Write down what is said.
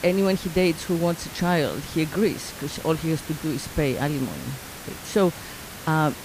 Anyone he dates who wants a child, he agrees because all he has to do is pay alimony, right. So um,